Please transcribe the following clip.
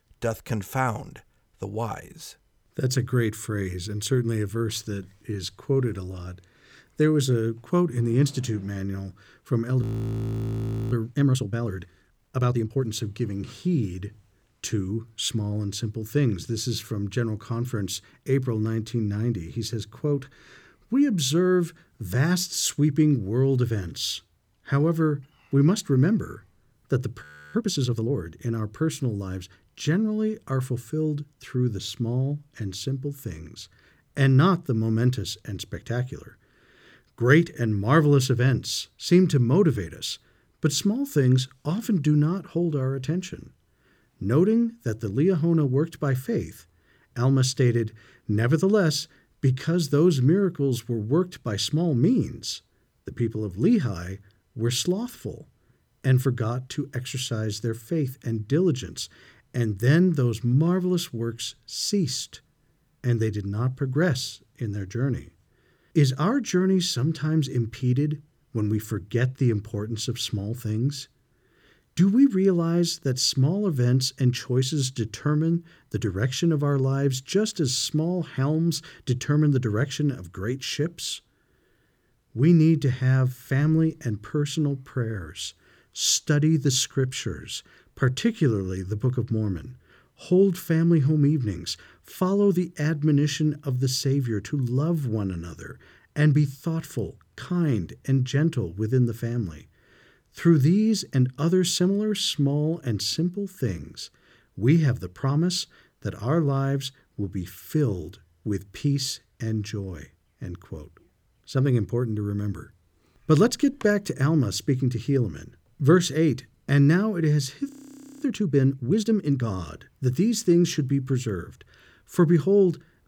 doth confound the wise that's a great phrase and certainly a verse that is quoted a lot there was a quote in the institute manual from elder m russell ballard about the importance of giving heed to small and simple things this is from general conference april 1990 he says quote we observe vast sweeping world events however we must remember that the purposes of the lord in our personal lives generally are fulfilled through the small and simple things and not the momentous and spectacular great and marvelous events seem to motivate us but small things often do not hold our attention noting that the leahona worked by faith alma stated nevertheless because those miracles were worked by small means the people of lehi were slothful and forgot to exercise their faith and diligence, and then those marvelous works ceased, and they did not progress in their journey. Is our journey sometimes impeded when we forget the importance of small things? Do we realize that small events and choices determine the direction of our lives just as small helms determine the direction of great ships? We need to have family and personal prayers. Study the scriptures, particularly the Book of Mormon, hold family home evenings, follow the admonition of the Savior to love one another, and be thoughtful, kind, and gentle within the family. Through these and other similar small and simple things, we have the promise that our lives will be filled with peace and joy. End quote. Something important to remember. But let's get back to Alma speaking to Helaman. Verse 8, and now it has hitherto been wisdom in God that these things should be preserved. For behold,